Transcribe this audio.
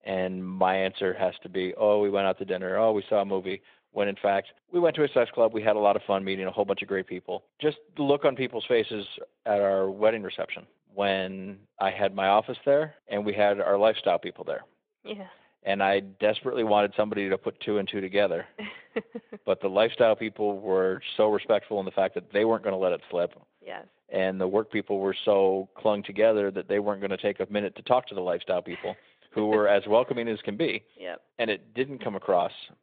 And my answer has to be, oh, we went out to dinner. Oh, we saw a movie. When in fact, we went to a sex club, we had a lot of fun meeting a whole bunch of great people. Just the look on people's faces at our wedding reception when I had my office there and we had our lifestyle people there. Yeah. And I desperately wanted somebody to put two and two together. but the lifestyle people were so respectful in the fact that they weren't gonna let it slip. Yes. And the work people were so clung together that they weren't gonna take a minute to talk to the lifestyle people who were as welcoming as can be. Yep. And it didn't come across.